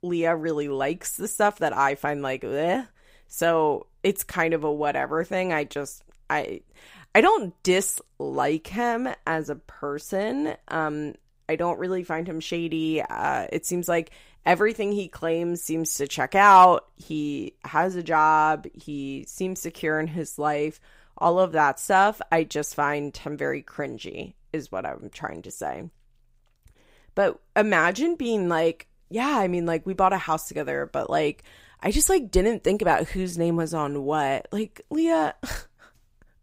Leah really likes the stuff that I find like. Bleh. So it's kind of a whatever thing. I just I I don't dislike him as a person. Um, I don't really find him shady. Uh, it seems like everything he claims seems to check out. He has a job, he seems secure in his life, all of that stuff. I just find him very cringy is what I'm trying to say but imagine being like yeah i mean like we bought a house together but like i just like didn't think about whose name was on what like leah